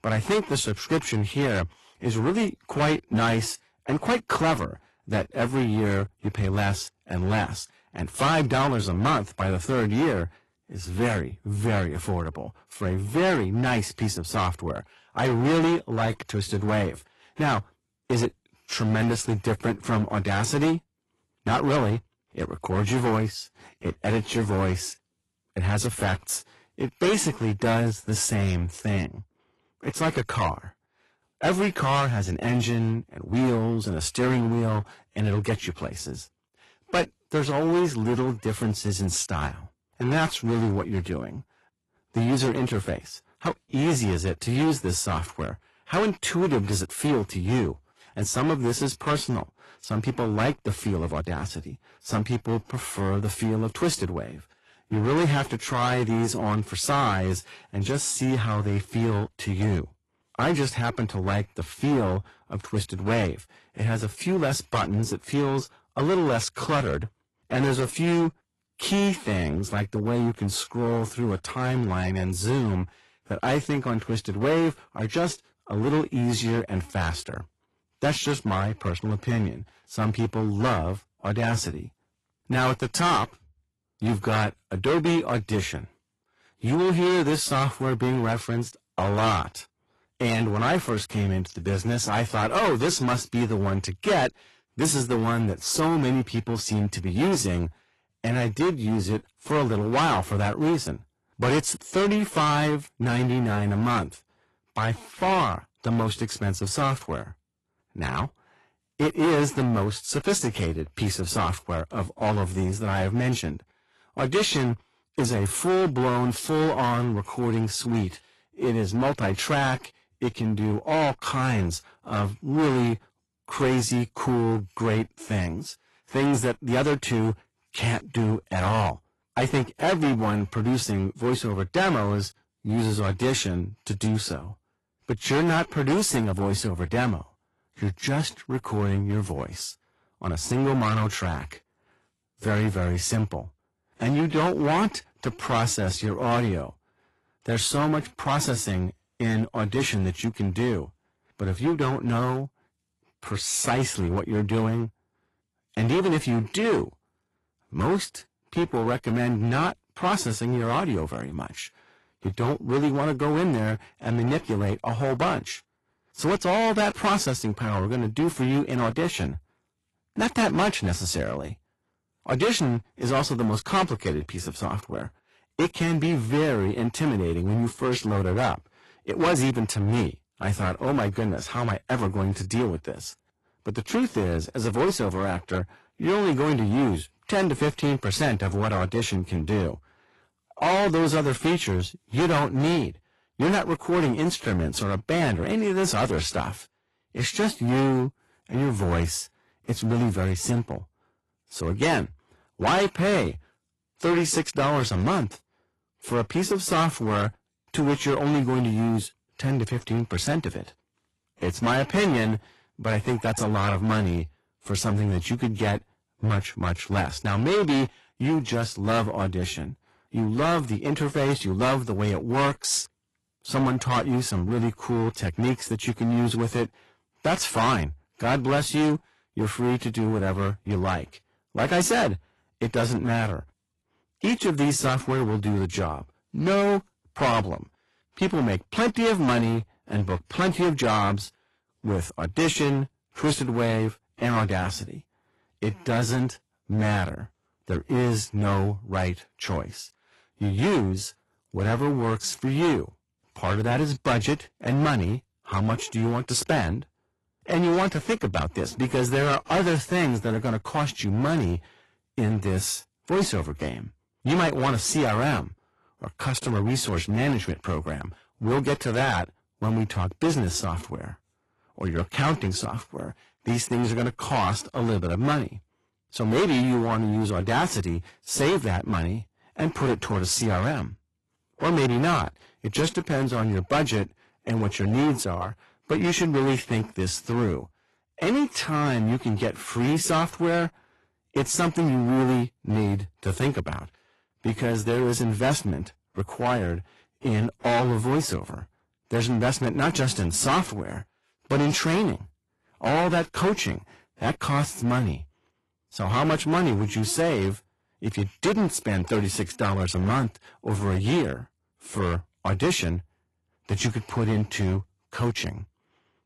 but i think the subscription here is really quite nice and quite clever that every year you pay less and less. And $5 a month by the third year is very, very affordable for a very nice piece of software. I really like Twisted Wave. Now, is it tremendously different from Audacity? Not really. It records your voice, it edits your voice, it has effects, it basically does the same thing. It's like a car. Every car has an engine and wheels and a steering wheel, and it'll get you places. But there's always little differences in style. And that's really what you're doing. The user interface. How easy is it to use this software? How intuitive does it feel to you? And some of this is personal. Some people like the feel of Audacity. Some people prefer the feel of Twisted Wave. You really have to try these on for size and just see how they feel to you. I just happen to like the feel of Twisted Wave. It has a few less buttons. It feels a little less cluttered. And there's a few key things, like the way you can scroll through a timeline and zoom, that I think on Twisted Wave are just a little easier and faster. That's just my personal opinion. Some people love Audacity. Now, at the top, you've got Adobe Audition. You will hear this software being referenced a lot. And when I first came into the business, I thought, oh, this must be the one to get. This is the one that so many people seem to be using. And I did use it for a little while for that reason. But it's $35.99 a month, by far the most expensive software. Now, it is the most sophisticated piece of software of all of these that I have mentioned. Audition is a full blown, full on recording suite, it is multi track. It can do all kinds of really crazy, cool, great things. Things that the other two can't do at all. I think everyone producing voiceover demos uses Audition to do so. But you're not producing a voiceover demo. You're just recording your voice on a single mono track. Very, very simple. And you don't want to process your audio, there's so much processing. In audition, that you can do. But if you don't know precisely what you're doing, and even if you do, most people recommend not processing your audio very much. You don't really want to go in there and manipulate a whole bunch. So, what's all that processing power going to do for you in audition? Not that much, necessarily. Audition is also the most complicated piece of software, it can be very intimidating when you first load it up. It was even to me. I thought, oh my goodness, how am I ever going to deal with this? But the truth is, as a voiceover actor, you're only going to use 10 to 15% of what audition can do. All those other features you don't need. You're not recording instruments or a band or any of this other stuff. It's just you and your voice. It's really very simple. So, again, why pay $36 a month for a piece of software? To which you're only going to use 10 to 15% of it. It's my opinion, but I think that's a lot of money for something that you could get much, much less. Now, maybe you just love Audition. You love the interface. You love the way it works. Someone taught you some really cool techniques that you can use with it. That's fine. God bless you. You're free to do whatever you like. Like I said, it doesn't matter. Each of these software will do the job. No Problem. People make plenty of money and book plenty of jobs with Audition, Twisted Wave, and Audacity. It doesn't matter. There is no right choice. You use whatever works for you. Part of that is budget and money. How much do you want to spend? And you want to think about this because there are other things that are going to cost you money in this voiceover game. You might want a CRM. Or, customer resource management program. We'll get to that when we talk business software or your accounting software. These things are gonna cost a little bit of money. So, maybe you wanna use Audacity, save that money, and put it toward a CRM. Or maybe not. It just depends on your budget and what your needs are, but you should really think this through. Anytime you can get free software, it's something you really need to think about because there is investment required in all of voiceover there's investment not just in software but in training all that coaching that costs money so how much money would you save if you didn't spend $36 a month over a year for audition that you could put into coaching